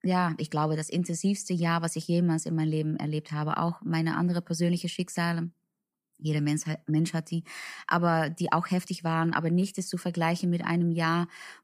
ja, ich glaube, das intensivste Jahr, was ich jemals in meinem Leben erlebt habe. Auch meine andere persönliche Schicksale. Jeder Mensch hat die. Aber die auch heftig waren. Aber nichts zu vergleichen mit einem Jahr,